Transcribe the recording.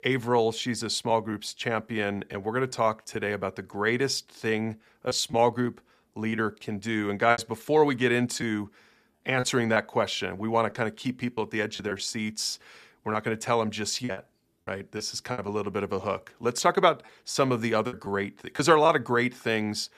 Averill. She's a small groups champion. And we're going to talk today about the greatest thing a small group leader can do. And guys, before we get into answering that question, we want to kind of keep people at the edge of their seats. We're not going to tell them just yet, right? This is kind of a little bit of a hook. Let's talk about some of the other great things, because there are a lot of great things